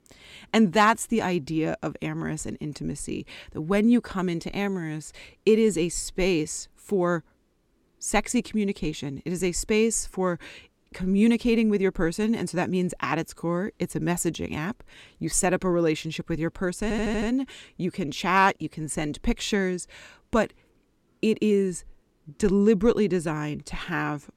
And that's the idea of Amorous and Intimacy. That when you come into Amorous, it is a space for sexy communication. It is a space for Communicating with your person. And so that means, at its core, it's a messaging app. You set up a relationship with your person. You can chat. You can send pictures. But it is deliberately designed to have